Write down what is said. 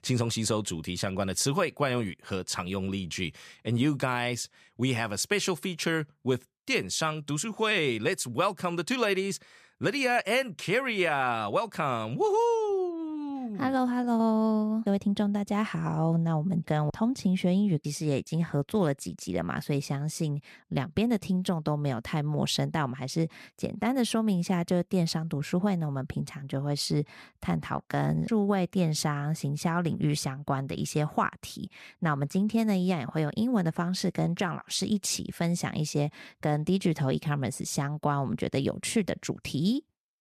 And you guys, we have a special feature with sang let's welcome the two ladies Lydia and Kiria. welcome woohoo Hello，Hello，hello. 各位听众，大家好。那我们跟通勤学英语其实也已经合作了几集了嘛，所以相信两边的听众都没有太陌生。但我们还是简单的说明一下，就是电商读书会呢，我们平常就会是探讨跟数位电商行销领域相关的一些话题。那我们今天呢，一样也会用英文的方式跟壮老师一起分享一些跟 digital e-commerce 相关我们觉得有趣的主题